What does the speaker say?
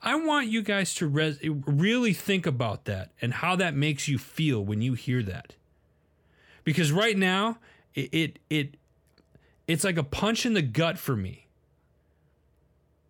I want you guys to res, really think about that and how that makes you feel when you hear that, because right now it, it it it's like a punch in the gut for me.